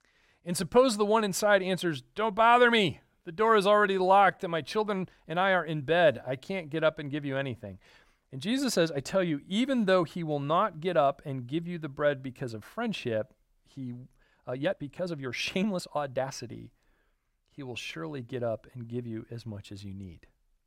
And suppose the one inside answers, "Don't bother me. The door is already locked and my children and I are in bed. I can't get up and give you anything." And Jesus says, "I tell you, even though he will not get up and give you the bread because of friendship, he uh, yet, because of your shameless audacity, he will surely get up and give you as much as you need.